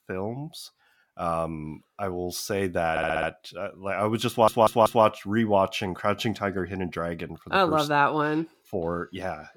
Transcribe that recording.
films, Um, I will say that like uh, I was just watch rewatching Crouching Tiger, Hidden Dragon for. The I first love that one. For yeah,